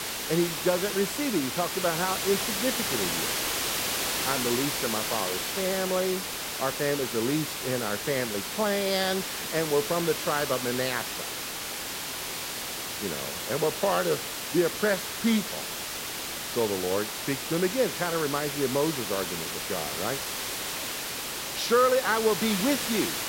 And he doesn't receive it. He talks about how insignificant he is. I'm the least in my father's family. Our family is the least in our family clan. And we're from the tribe of Manasseh. You know, and we're part of the oppressed people. So the Lord speaks to him again. Kind of reminds me of Moses' argument with God, right? Surely I will be with you,